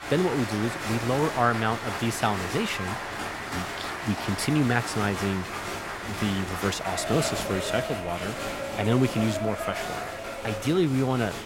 then, what we do is we lower our amount of desalinization. We, we continue maximizing the reverse osmosis for recycled water, and then we can use more fresh water. Ideally, we want to